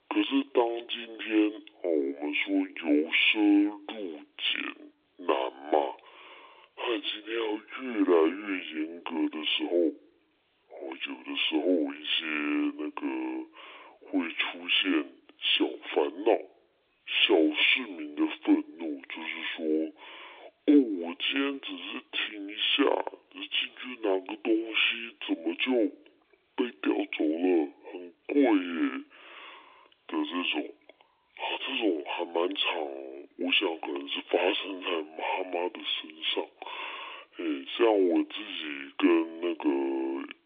可是当今天哦，我们说由奢入俭难嘛，那你今天要越来越严格的时候，哦有的时候一些那个会出现小烦恼、小市民的愤怒，就是说哦我今天只是停一下进去拿个东西，怎么就被调走了，很贵耶的这种。啊，这种还蛮长，我想可能是发生在妈妈的身上。诶、欸、像我自己跟那个